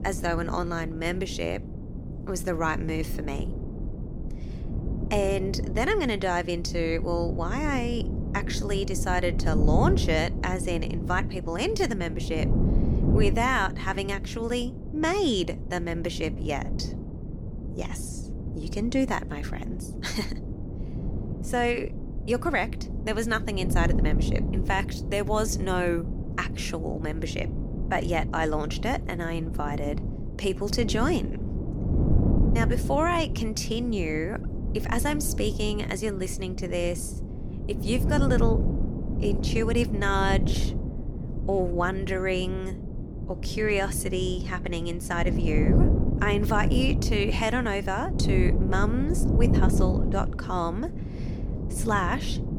as though an online membership was the right move for me. And then I'm going to dive into, well, why I actually decided to launch it, as in invite people into the membership without having actually made the membership yet. Yes, you can do that, my friends. so you're correct. There was nothing inside of the membership. In fact, there was no actual membership, but yet I launched it and I invited people to join. Now, before I continue, if as I'm speaking, as you're listening to this, if you've got a little intuitive nudge or wondering or curiosity happening inside of you, i invite you to head on over to mumswithhustle.com slash